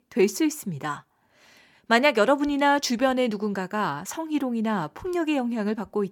될수 있습니다. 만약 여러분이나 주변의 누군가가 성희롱이나 폭력의 영향을 받고